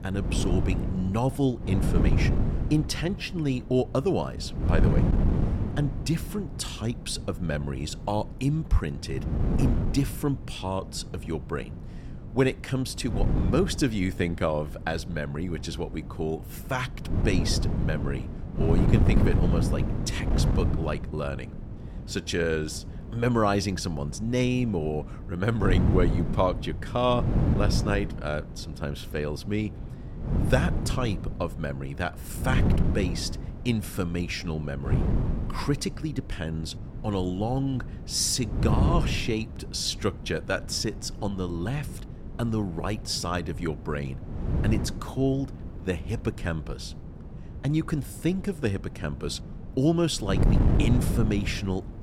and absorbing novel information, intentionally or otherwise, by the way. And different types of memories are imprinted. In different parts of your brain. When it comes to what most of you think of as memory, which is what we call fact based memory, or you can think of it almost like textbook like learning, such as memorizing someone's name or remembering where you parked your car last night, uh, sometimes fails me. That type of memory, that fact based informational memory, critically depends. On a long cigar shaped structure that sits on the left and the right side of your brain, and it's called the hippocampus. And you can think of the hippocampus almost like the informational